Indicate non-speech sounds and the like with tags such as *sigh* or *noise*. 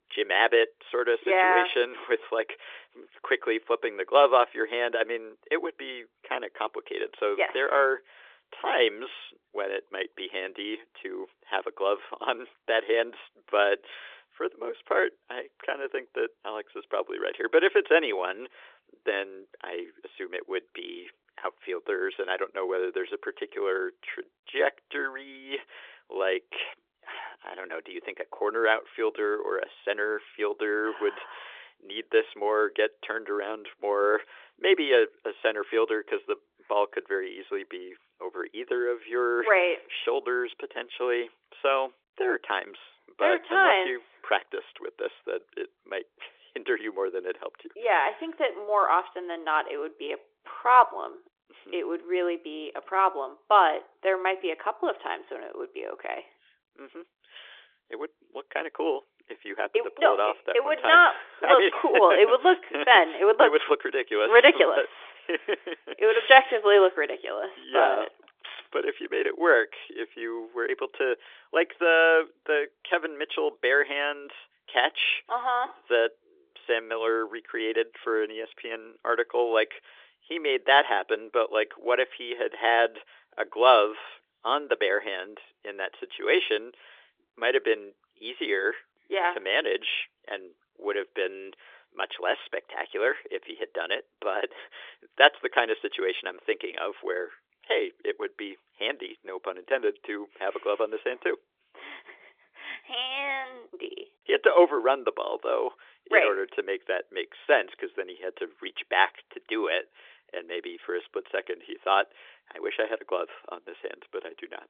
Jim Abbott sort of situation yeah. with like quickly flipping the glove off your hand. I mean, it would be kind of complicated. So yes. there are times when it might be handy to have a glove on that hand. But for the most part, I kind of think that Alex is probably right here. But if it's anyone, then I assume it would be outfielders and i don't know whether there's a particular trajectory like i don't know do you think a corner outfielder or a center fielder would *sighs* need this more get turned around more maybe a, a center fielder because the ball could very easily be over either of your right. shoulders potentially so there are times but are times. unless you practiced with this that it might hinder you more than it helped you yeah i think that more often than not it would be a problem, mm-hmm. it would really be a problem. But there might be a couple of times when it would be okay. Mm-hmm. It would look kinda cool if you happened w- to pull no, it off that it one would time. not *laughs* *i* look *laughs* cool. It would look Ben, it would look it would look ridiculous. Ridiculous. But... *laughs* it would objectively look ridiculous. Yeah. But But if you made it work, if you were able to like the the Kevin Mitchell bare hand catch uh-huh. that Sam Miller recreated for an ESPN article like he made that happen, but like, what if he had had a glove on the bare hand in that situation? Might have been easier yeah. to manage and would have been much less spectacular if he had done it. But that's the kind of situation I'm thinking of where, hey, it would be handy, no pun intended, to have a glove on this hand too. *laughs* handy. He had to overrun the ball, though, in right. order to make that make sense, because then he had to reach back to do it and maybe for a split second he thought i wish i had a glove on this hand but i do not